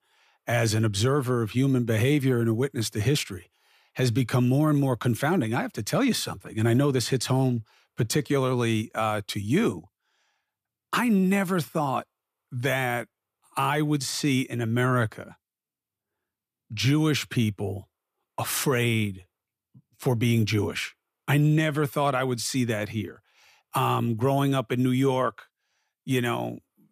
as an observer of human behavior and a witness to history, has become more and more confounding. I have to tell you something, and I know this hits home particularly uh, to you i never thought that i would see in america jewish people afraid for being jewish i never thought i would see that here um, growing up in new york you know